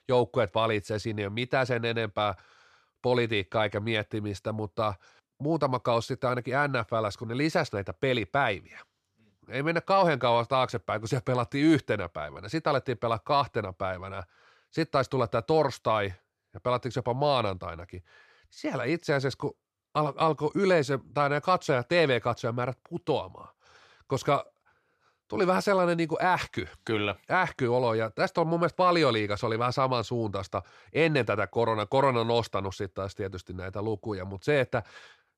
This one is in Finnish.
joukkueet valitsee sinne on mitä sen enempää politiikkaa eikä miettimistä, mutta muutama kausi sitten ainakin NFL, kun ne lisäsi näitä pelipäiviä. Ei mennä kauhean kauan taaksepäin, kun siellä pelattiin yhtenä päivänä. Sitten alettiin pelaa kahtena päivänä. Sitten taisi tulla tämä torstai, ja se jopa maanantainakin. Siellä itse asiassa, kun alkoi yleisö tai nämä katsoja, TV-katsoja määrät putoamaan, koska tuli vähän sellainen niin kuin ähky, Kyllä. ähkyolo ja tästä on mun mielestä Valioliiga, se oli vähän samansuuntaista ennen tätä korona. korona on nostanut sitten tietysti näitä lukuja, mutta se, että